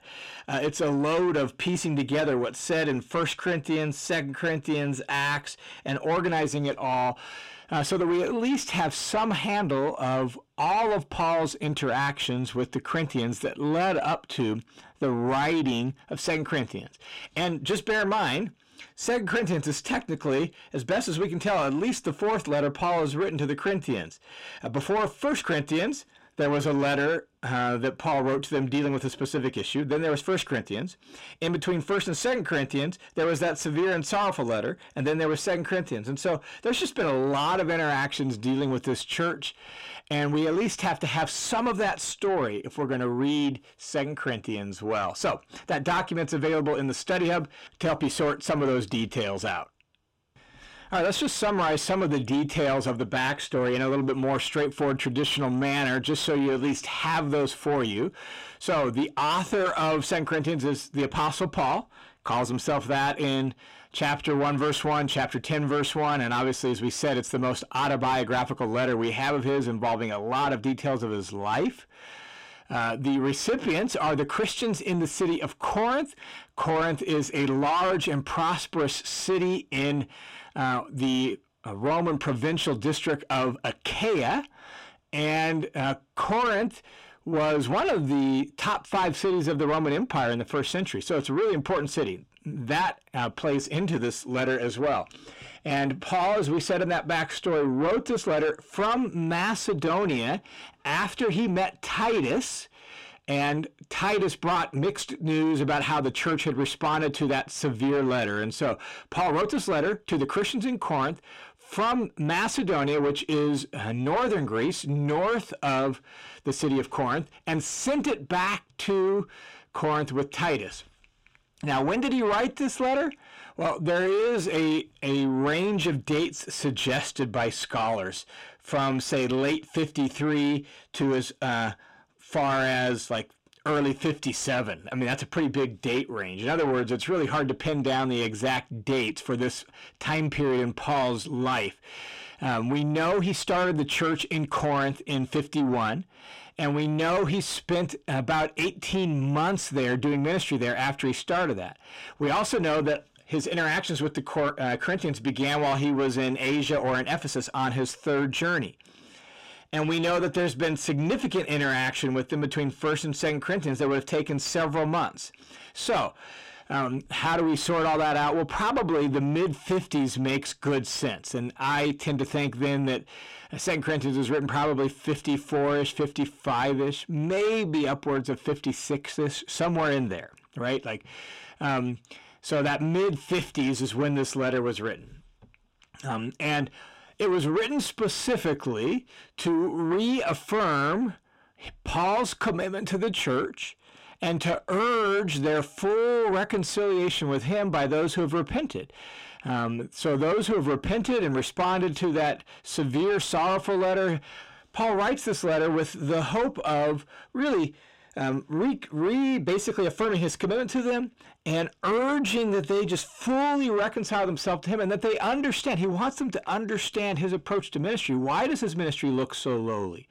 Uh, it's a load of piecing together what's said in 1 Corinthians, 2 Corinthians, Acts, and organizing it all uh, so that we at least have some handle of all of Paul's interactions with the Corinthians that led up to the writing of 2 Corinthians. And just bear in mind, Second Corinthians is technically as best as we can tell at least the fourth letter Paul has written to the Corinthians before 1 Corinthians there was a letter uh, that Paul wrote to them dealing with a specific issue. Then there was 1 Corinthians. In between 1 and 2 Corinthians, there was that severe and sorrowful letter. And then there was 2 Corinthians. And so there's just been a lot of interactions dealing with this church. And we at least have to have some of that story if we're going to read 2 Corinthians well. So that document's available in the study hub to help you sort some of those details out. All right, let's just summarize some of the details of the backstory in a little bit more straightforward, traditional manner, just so you at least have those for you. So the author of 2 Corinthians is the Apostle Paul, he calls himself that in chapter 1, verse 1, chapter 10, verse 1. And obviously, as we said, it's the most autobiographical letter we have of his, involving a lot of details of his life. Uh, the recipients are the Christians in the city of Corinth. Corinth is a large and prosperous city in. Uh, the uh, Roman provincial district of Achaia. And uh, Corinth was one of the top five cities of the Roman Empire in the first century. So it's a really important city. That uh, plays into this letter as well. And Paul, as we said in that backstory, wrote this letter from Macedonia after he met Titus. And Titus brought mixed news about how the church had responded to that severe letter. And so Paul wrote this letter to the Christians in Corinth from Macedonia, which is northern Greece, north of the city of Corinth, and sent it back to Corinth with Titus. Now, when did he write this letter? Well, there is a, a range of dates suggested by scholars from, say, late 53 to his. Uh, Far as like early 57. I mean, that's a pretty big date range. In other words, it's really hard to pin down the exact dates for this time period in Paul's life. Um, we know he started the church in Corinth in 51, and we know he spent about 18 months there doing ministry there after he started that. We also know that his interactions with the Corinthians began while he was in Asia or in Ephesus on his third journey. And we know that there's been significant interaction with them between First and Second Corinthians that would have taken several months. So, um, how do we sort all that out? Well, probably the mid 50s makes good sense, and I tend to think then that Second Corinthians was written probably 54ish, 55ish, maybe upwards of 56ish, somewhere in there, right? Like, um, so that mid 50s is when this letter was written, um, and. It was written specifically to reaffirm Paul's commitment to the church and to urge their full reconciliation with him by those who have repented. Um, so, those who have repented and responded to that severe, sorrowful letter, Paul writes this letter with the hope of really. Um, re-, re basically affirming his commitment to them and urging that they just fully reconcile themselves to him and that they understand he wants them to understand his approach to ministry. Why does his ministry look so lowly?